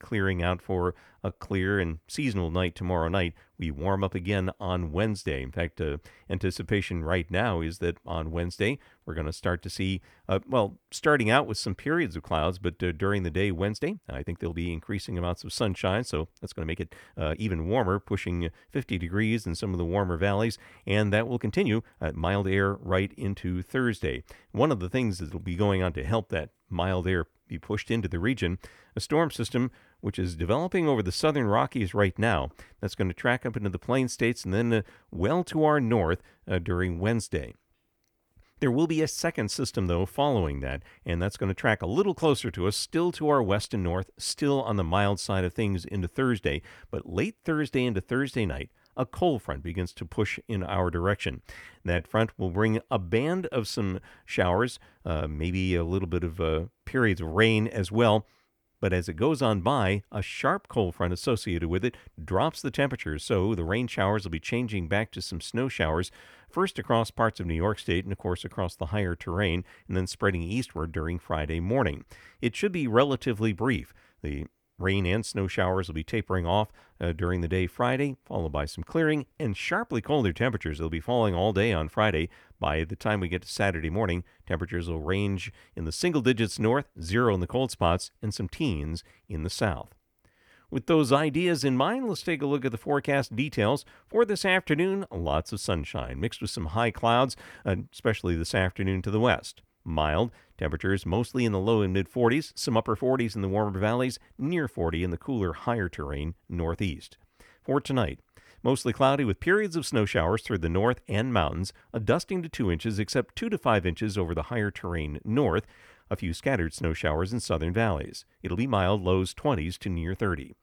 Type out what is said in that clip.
clearing out for a clear and seasonal night tomorrow night. We warm up again on Wednesday. In fact, uh, anticipation right now is that on Wednesday, we're going to start to see, uh, well, starting out with some periods of clouds, but uh, during the day, Wednesday, I think there'll be increasing amounts of sunshine. So that's going to make it uh, even warmer, pushing 50 degrees in some of the warmer valleys. And that will continue mild air right into Thursday. One of the things that will be going on to help that mild air be pushed into the region, a storm system which is developing over the southern Rockies right now that's going to track up into the plain states and then uh, well to our north uh, during Wednesday. There will be a second system, though, following that, and that's going to track a little closer to us, still to our west and north, still on the mild side of things into Thursday. But late Thursday into Thursday night, a cold front begins to push in our direction. That front will bring a band of some showers, uh, maybe a little bit of uh, periods of rain as well but as it goes on by a sharp cold front associated with it drops the temperature so the rain showers will be changing back to some snow showers first across parts of new york state and of course across the higher terrain and then spreading eastward during friday morning it should be relatively brief the Rain and snow showers will be tapering off uh, during the day Friday, followed by some clearing and sharply colder temperatures. They'll be falling all day on Friday. By the time we get to Saturday morning, temperatures will range in the single digits north, zero in the cold spots, and some teens in the south. With those ideas in mind, let's take a look at the forecast details for this afternoon. Lots of sunshine mixed with some high clouds, uh, especially this afternoon to the west. Mild. Temperatures mostly in the low and mid 40s, some upper 40s in the warmer valleys, near 40 in the cooler, higher terrain northeast. For tonight, mostly cloudy with periods of snow showers through the north and mountains, a dusting to 2 inches except 2 to 5 inches over the higher terrain north, a few scattered snow showers in southern valleys. It'll be mild, lows 20s to near 30.